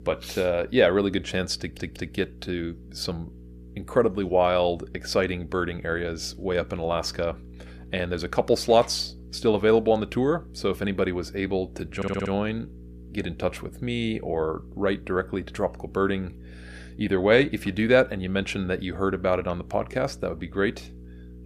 But uh, yeah, a really good chance to get to some incredibly wild, exciting birding areas way up in Alaska. And there's a couple slots still available on the tour. So if anybody was able to join, get in touch with me or write directly to Tropical Birding either way. If you do that and you mention that you heard about it on the podcast, that would be great.